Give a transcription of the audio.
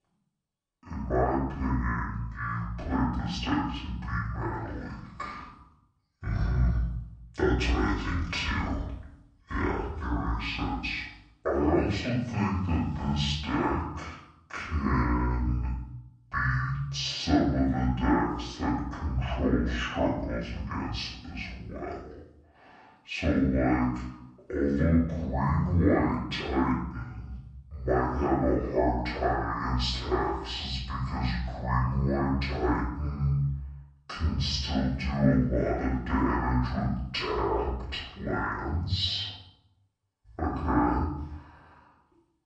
in my opinion you played this deck to beat mana leak mm-hmm. that's what i think too yeah that yeah, makes sense i also think that this deck can beat some of the decks that Control struggles against as well. So, like, although Green-White Titan might have a hard time against taxes because Green-White Titan can still do a lot of damage with tapped lands. Okay?